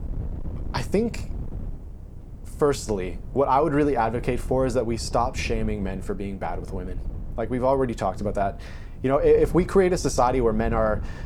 i think firstly what i would really advocate for is that we stop shaming men for being bad with women like we've already talked about that you know if we create a society where men are